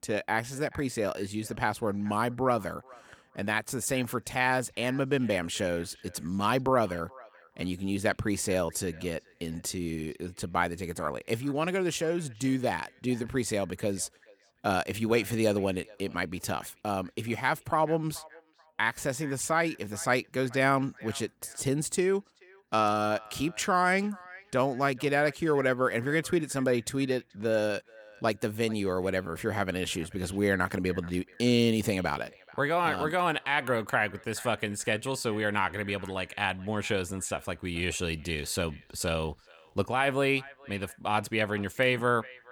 to access that pre-sale is use the password my brother and that's the same for taz and my bam shows it's my brother and you can use that pre-sale to get into to buy the tickets early if you want to go to the shows do that do the pre-sale because uh, if you wait for the other one it, it might be tough um, if you have problems accessing the site if the site goes down which it tends to uh, keep trying don't like get out of here or whatever and if you're going to tweet it somebody tweet it the like the venue or whatever if you're having issues because we are not gonna be able to do anything about it. We're going um, we're going aggro crack with this fucking schedule, so we are not gonna be able to like add more shows and stuff like we usually do. So so look lively. May the f- odds be ever in your favor.